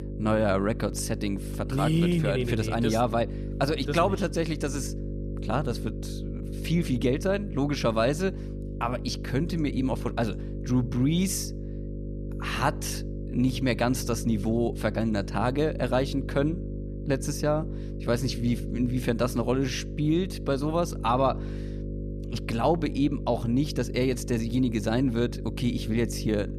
neuer Record-Setting vertrag nee, wird für, nee, nee, nee, für das eine das, Jahr, weil, also ich glaube nicht. tatsächlich, dass es, klar, das wird viel, viel Geld sein, logischerweise. Aber ich könnte mir eben auch, also Drew Brees hat nicht mehr ganz das Niveau vergangener Tage erreichen können, letztes Jahr. Ich weiß nicht, wie, inwiefern das eine Rolle spielt bei sowas, aber, ich glaube eben auch nicht, dass er jetzt derjenige sein wird, okay, ich will jetzt hier